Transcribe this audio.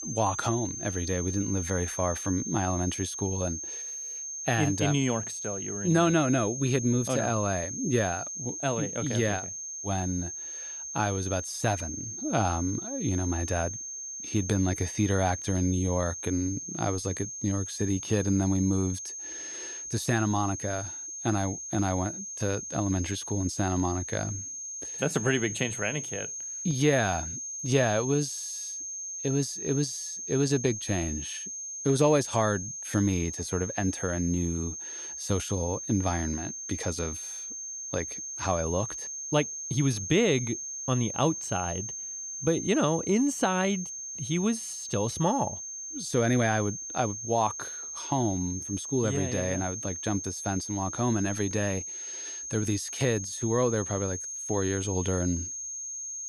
walk home every day. We didn't live very far from my elementary school and and in, uh, in New York still you were in New York. No, no, no. We had moved oh, to no. LA. Yeah. LA, okay. Yeah. Okay, okay. When I was about 7, um, you know, my dad he'd been like a theater actor in New York and I was like a New York City kid and then we moved to Santa Monica. And I, and I went to elementary school in santa monica that's a pretty big change for any kid yeah yeah it was it was it was it was a big change it was always hard for me to sort of enter a new social environment because of like how i looked like he was big on the outside but you know inside he was still small so, anyway, I would, I would walk home from school every yeah, day yeah. and I would like jump this fence and walk home. And every day there were these kids who were, oh, they were probably like four years older and, and